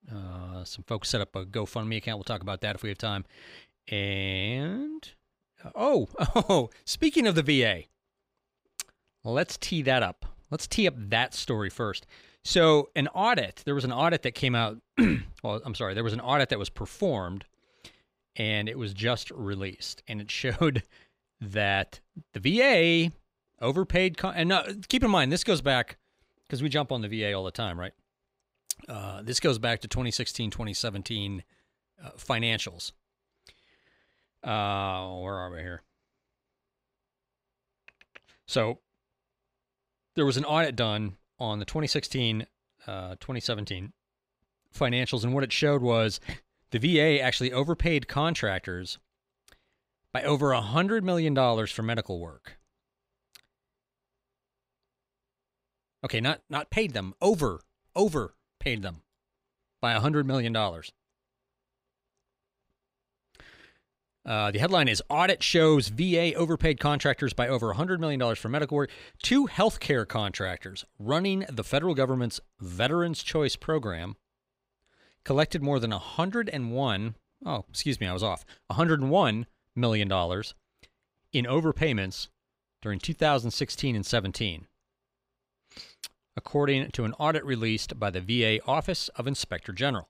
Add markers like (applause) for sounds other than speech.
Uh, some folks set up a gofundme account we'll talk about that if we have time and oh oh speaking of the va well, let's tee that up let's tee up that story first so an audit there was an audit that came out (clears throat) well i'm sorry there was an audit that was performed and it was just released and it showed that the va overpaid co- and uh, keep in mind this goes back because we jump on the va all the time right uh, this goes back to 2016 2017 uh, financials. Uh, where are we here? So there was an audit done on the 2016 uh, 2017 financials, and what it showed was the VA actually overpaid contractors by over $100 million for medical work. Okay, not not paid them, over, over paid them by 100 million dollars. Uh, the headline is audit shows VA overpaid contractors by over 100 million dollars for medical work two healthcare contractors running the federal government's Veterans Choice program collected more than oh excuse me I was off 101 million dollars in overpayments during 2016 and 17. According to an audit released by the VA Office of Inspector General.